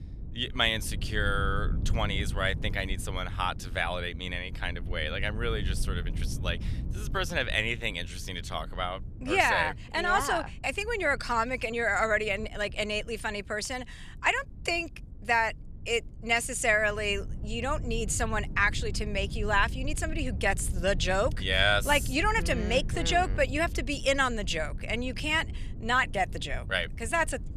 my insecure twenties, where I think I need someone hot to validate me in any kind of way. Like I'm really just sort of interested. Like, does this person have anything interesting to talk about? Or yeah, say? and yeah. also, I think when you're a comic and you're already an like innately funny person, I don't think that. It necessarily you don't need someone actually to make you laugh. You need somebody who gets the joke. Yes. Like you don't have to make mm-hmm. the joke, but you have to be in on the joke, and you can't not get the joke. Right. Because that's a